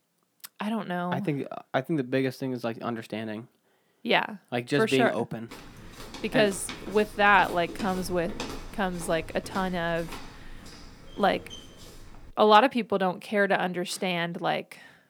I don't know. I think, I think the biggest thing is like understanding. Yeah. Like just for being sure. open. Because and, with that, like, comes with comes like a ton of, like, a lot of people don't care to understand like